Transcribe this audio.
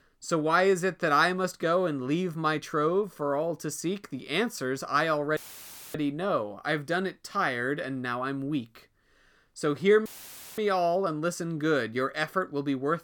So, why is it that I must go and leave my trove for all to seek? The answers I already know. I've done it tired, and now I'm weak. So, hear me all and listen good. Your effort will be